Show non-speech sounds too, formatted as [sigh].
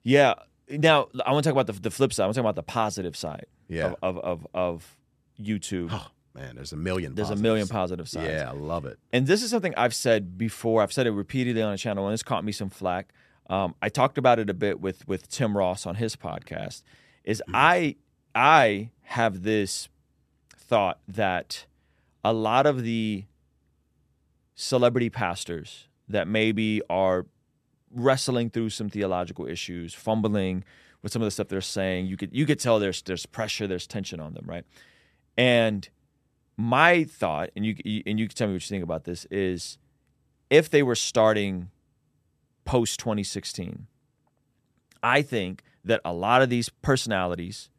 yeah now i want to talk about the, the flip side i want to talk about the positive side yeah. of, of, of of youtube oh man there's a million there's positives. a million positive sides yeah i love it and this is something i've said before i've said it repeatedly on the channel and it's caught me some flack um, i talked about it a bit with, with tim ross on his podcast is [clears throat] i i have this thought that a lot of the celebrity pastors that maybe are wrestling through some theological issues fumbling with some of the stuff they're saying you could you could tell there's there's pressure there's tension on them right and my thought and you and you can tell me what you think about this is if they were starting post 2016 i think that a lot of these personalities